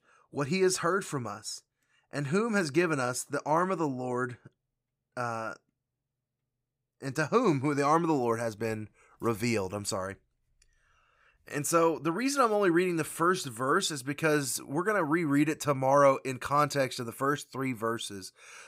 what he has heard from us, and whom has given us the arm of the Lord, uh, and to whom who the arm of the Lord has been revealed? I'm sorry. And so the reason I'm only reading the first verse is because we're going to reread it tomorrow in context of the first three verses.